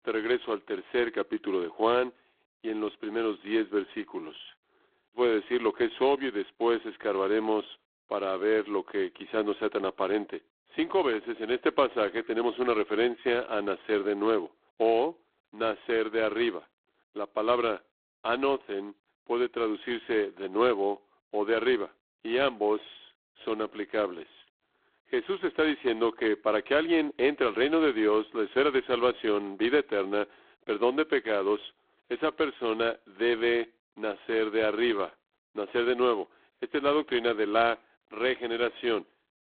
Te regreso al tercer capítulo de Juan y en los primeros diez versículos. Voy a decir lo que es obvio y después escarbaremos para ver lo que quizás no sea tan aparente. Cinco veces en este pasaje tenemos una referencia a nacer de nuevo o Nacer de arriba la palabra anocen puede traducirse de nuevo o de arriba y ambos son aplicables. Jesús está diciendo que para que alguien entre al reino de dios, la esfera de salvación, vida eterna, perdón de pecados, esa persona debe nacer de arriba nacer de nuevo. Esta es la doctrina de la regeneración